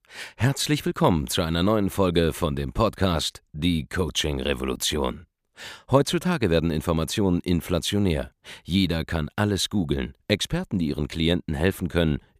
Herzlich willkommen zu einer neuen Folge von dem Podcast Die Coaching-Revolution. Heutzutage werden Informationen inflationär. Jeder kann alles googeln. Experten, die ihren Klienten helfen können,